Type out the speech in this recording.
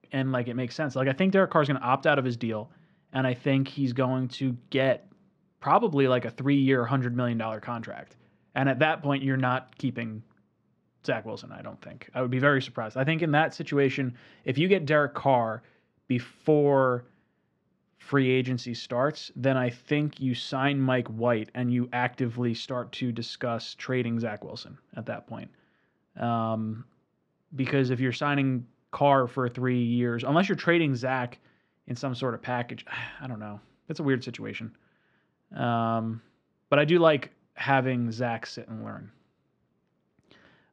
and like it makes sense. Like I think Derek Carr is going to opt out of his deal, and I think he's going to get." probably like a three-year $100 million contract and at that point you're not keeping zach wilson i don't think i would be very surprised i think in that situation if you get derek carr before free agency starts then i think you sign mike white and you actively start to discuss trading zach wilson at that point um, because if you're signing carr for three years unless you're trading zach in some sort of package i don't know it's a weird situation um, but I do like having Zach sit and learn.